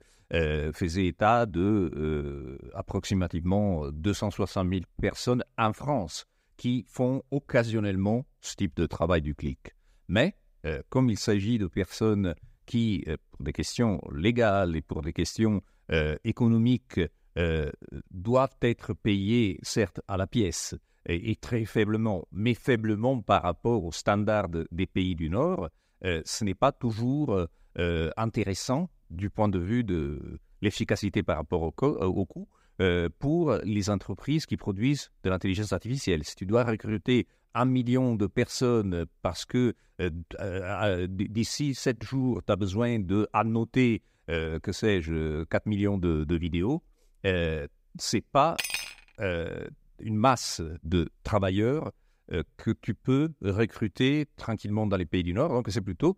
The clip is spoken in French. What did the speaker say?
faisait état d'approximativement euh, 260 000 personnes en France qui font occasionnellement ce type de travail du clic. Mais euh, comme il s'agit de personnes qui, euh, pour des questions légales et pour des questions euh, économiques, euh, doivent être payées, certes, à la pièce, et très faiblement, mais faiblement par rapport aux standards des pays du Nord, euh, ce n'est pas toujours euh, intéressant du point de vue de l'efficacité par rapport au coût co- co- euh, pour les entreprises qui produisent de l'intelligence artificielle. Si tu dois recruter un million de personnes parce que euh, d'ici sept jours, tu as besoin d'annoter, euh, que sais-je, 4 millions de, de vidéos, euh, ce n'est pas... Euh, une masse de travailleurs euh, que tu peux recruter tranquillement dans les pays du nord donc c'est plutôt